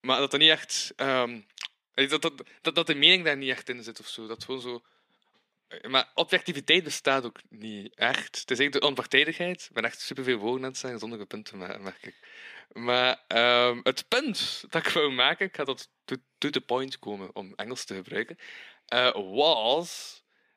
maar dat er niet echt um, dat, dat, dat de mening daar niet echt in zit of zo. Dat gewoon zo. Maar objectiviteit bestaat ook niet echt. Het is echt de onpartijdigheid. We ben echt superveel woorden aan het zeggen zonder gepunten Maar, maar, ik. maar um, het punt dat ik wil maken, ik ga dat to, to the point komen om Engels te gebruiken. Uh, was. Uh,